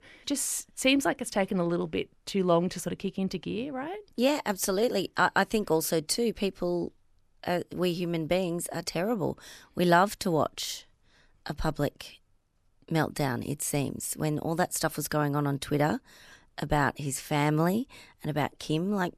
Just seems like it's taken a little bit too long to sort of kick into gear, right? Yeah, absolutely. I, I think also, too, people, are, we human beings are terrible. We love to watch a public meltdown, it seems. When all that stuff was going on on Twitter about his family and about Kim,